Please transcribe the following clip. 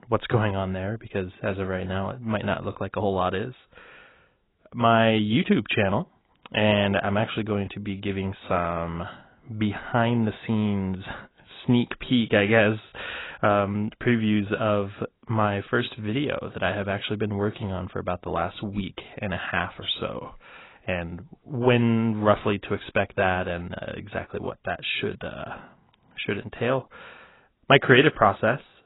what's going on there. Because as of right now, it might not look like a whole lot is my YouTube channel, and I'm actually going to be giving some behind the scenes sneak peek, I guess, um, previews of my first video that I have actually been working on for about the last week and a half or so and when roughly to expect that and uh, exactly what that should uh, should entail. My creative process